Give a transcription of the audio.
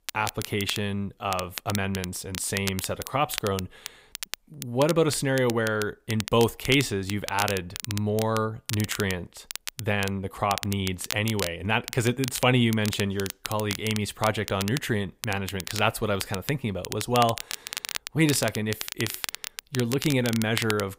application of amendments and same set of crops grown. What about a scenario where in both cases you've added more nutrient than the crop needs anyway and that because it, it's funny you mentioned your colleague amy's project on nutrient management because that's what i was kind of thinking about was well wait a second if if you're looking at a measure of